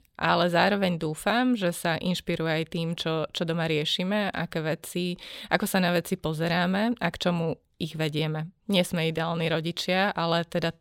ale zároveň dúfam, že sa inšpiruje aj tým, čo, čo doma riešime, aké veci, ako sa na veci pozeráme a k čomu ich vedieme. Nie sme ideálni rodičia, ale teda